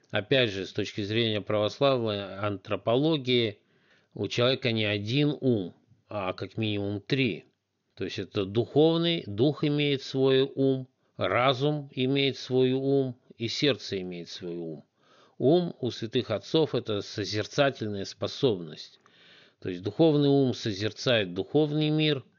опять же, с точки зрения православной антропологии у человека не один ум, а как минимум три. То есть это духовный, дух имеет свой ум, разум имеет свой ум и сердце имеет свой ум. Ум у Святых Отцов это созерцательная способность. То есть духовный ум созерцает духовный мир.